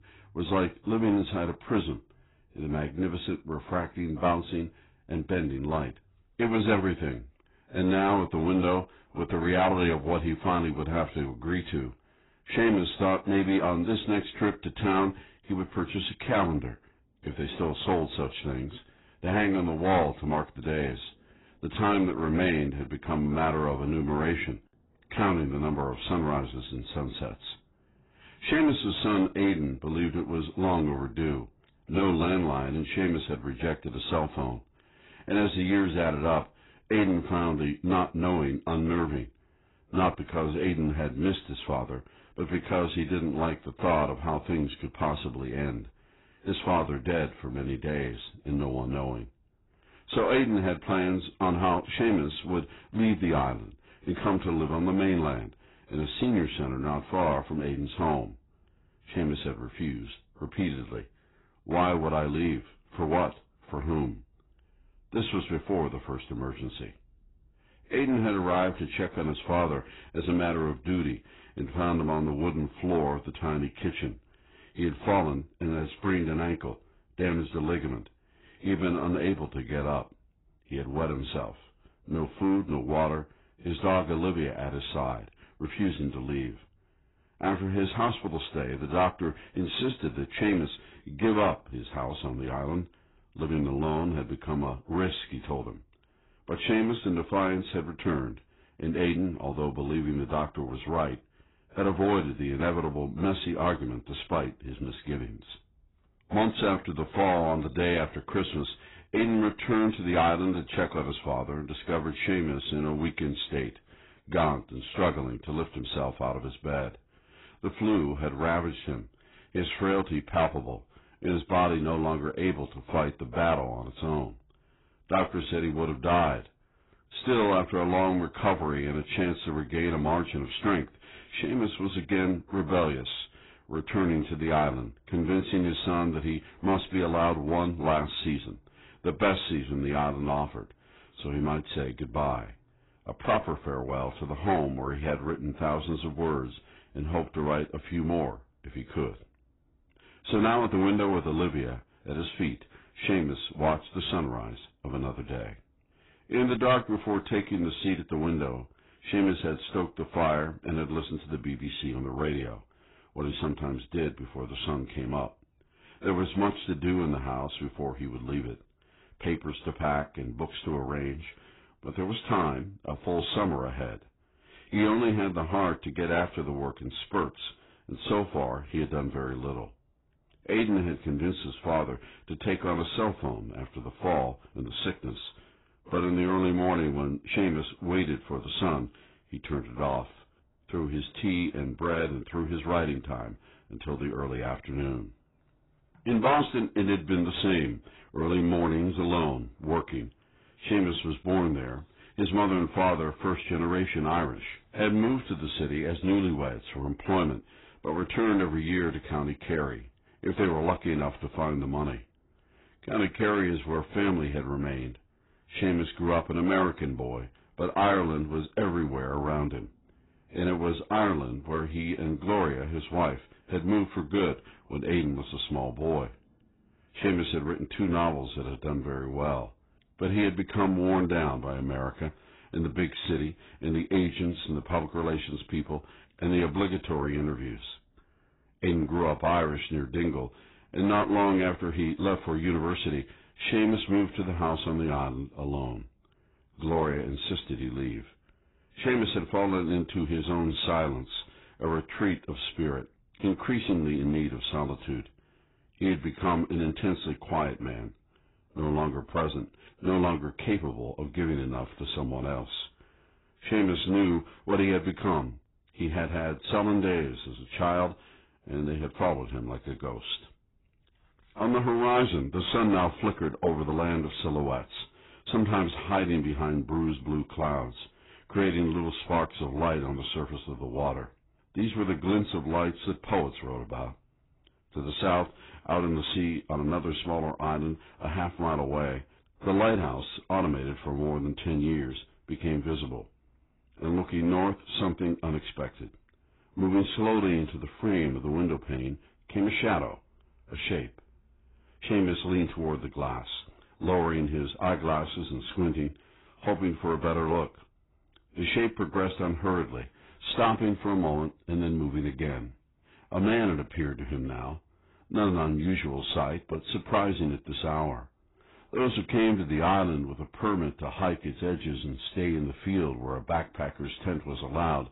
was like living inside a prism in the magnificent refracting, bouncing, and bending light. It was everything. And now, at the window, with the reality of what he finally would have to agree to, Seamus thought maybe on this next trip to town he would purchase a calendar, if they still sold such things, to hang on the wall to mark the days. The time that remained had become a matter of enumeration, counting the number of sunrises and sunsets. Seamus' son, Aiden, believed it was long overdue. No landline, and Seamus had rejected a cell phone. And as the years added up, Aiden found the not knowing unnerving. Not because Aiden had missed his father, but because he didn't like the thought of how things could possibly end. His father dead for many days, and no one knowing. So Aidan had plans on how Seamus would leave the island and come to live on the mainland, in a senior center not far from Aidan's home. Seamus had refused, repeatedly. Why would I leave? For what? For whom? This was before the first emergency. Aiden had arrived to check on his father as a matter of duty and found him on the wooden floor of the tiny kitchen. He had fallen and had sprained an ankle, damaged a ligament. He had been unable to get up; he had wet himself, no food, no water. His dog Olivia at his side, refusing to leave after his hospital stay. The doctor insisted that Chamus give up his house on the island, living alone had become a risk. He told him, but Seamus, in defiance had returned, and Adan, although believing the doctor was right, had avoided the inevitable messy argument, despite his misgivings. Months after the fall, on the day after Christmas, Aidan returned to the island to check on his father and discovered Seamus in a weakened state, gaunt and struggling to lift himself out of his bed. The flu had ravaged him; his frailty palpable, and his body no longer able to fight the battle on its own. Doctors said he would have died. Still, after a long recovery and a chance to regain a margin of strength, Seamus was again rebellious returning to the island, convincing his son that he must be allowed one last season, the best season the island offered, so he might say goodbye, a proper farewell to the home where he had written thousands of words, and hoped to write a few more, if he could. So now at the window with Olivia, at his feet, Seamus watched the sunrise of another day. In the dark before taking the seat at the window, Seamus had stoked the fire and had listened to the BBC on the radio. What he sometimes did before the sun came up. There was much to do in the house before he would leave it papers to pack and books to arrange, but there was time, a full summer ahead. He only had the heart to get after the work in spurts, and so far he had done very little. Aidan had convinced his father to take on a cell phone after the fall and the sickness, but in the early morning when Seamus waited for the sun, he turned it off. Through his tea and bread and through his writing time until the early afternoon. In Boston, it had been the same early mornings alone, working. Seamus was born there. His mother and father, first generation Irish, had moved to the city as newlyweds for employment, but returned every year to County Kerry, if they were lucky enough to find the money. County Kerry is where family had remained. Seamus grew up an American boy, but Ireland was everywhere around him and it was ireland where he and gloria his wife had moved for good when aidan was a small boy seamus had written two novels that had done very well but he had become worn down by america and the big city and the agents and the public relations people and the obligatory interviews. aidan grew up irish near dingle and not long after he left for university seamus moved to the house on the island alone gloria insisted he leave. Seamus had fallen into his own silence, a retreat of spirit, increasingly in need of solitude. He had become an intensely quiet man, no longer present, no longer capable of giving enough to someone else. Seamus knew what he had become. He had had sullen days as a child, and they had followed him like a ghost. On the horizon, the sun now flickered over the land of silhouettes, sometimes hiding behind bruised blue clouds creating little sparks of light on the surface of the water. These were the glints of lights that poets wrote about. To the south, out in the sea on another smaller island a half mile away, the lighthouse, automated for more than ten years, became visible, and looking north something unexpected. Moving slowly into the frame of the windowpane came a shadow, a shape. Seamus leaned toward the glass, lowering his eyeglasses and squinting, hoping for a better look. The shape progressed unhurriedly, stopping for a moment and then moving again. A man it appeared to him now; not an unusual sight, but surprising at this hour. Those who came to the island with a permit to hike its edges and stay in the field where a backpacker's tent was allowed